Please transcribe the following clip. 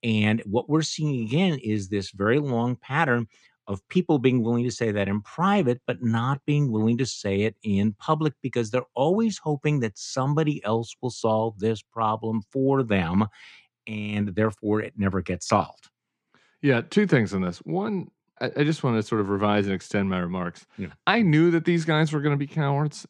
And what we're seeing again is this very long pattern of people being willing to say that in private but not being willing to say it in public because they're always hoping that somebody else will solve this problem for them and therefore it never gets solved yeah two things on this one i, I just want to sort of revise and extend my remarks yeah. i knew that these guys were going to be cowards